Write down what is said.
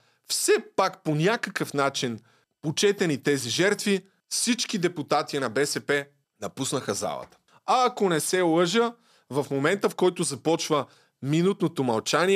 все пак по някакъв начин почетени тези жертви, всички депутати на БСП напуснаха залата. А ако не се лъжа, в момента в който започва минутното